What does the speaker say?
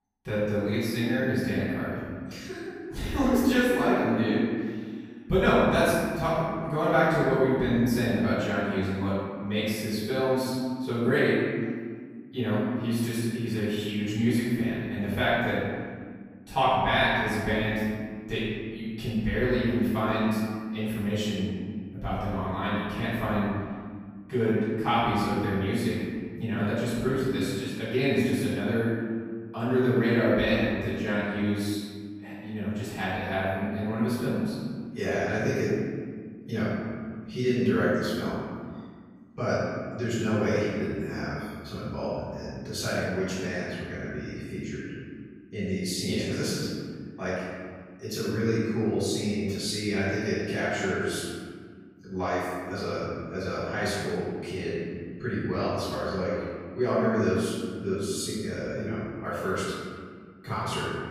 that the lead singer is dana carvey he looks just like him dude but no that's ta- going back to what we've been saying about john hughes and what makes his films so great you know he's just he's a huge music fan and the fact that talk back is a band that you can barely even find information about them online you can't find good copies of their music you know that just proves that this just again is just another under the radar band that John Hughes you know just had to have in, in one of his films yeah and i think it you know he didn't direct this film but there's no way he didn't have some involvement in deciding which bands were going to be featured in these scenes yeah. cuz this is like it's a really cool scene to see and i think it captures life as a as a high school kid pretty well as far as like we all remember those those, uh, you know, our first concert,